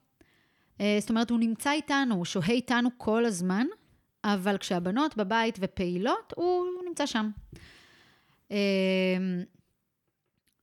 זאת אומרת, הוא נמצא איתנו, הוא שוהה איתנו כל הזמן. אבל כשהבנות בבית ופעילות, הוא נמצא שם.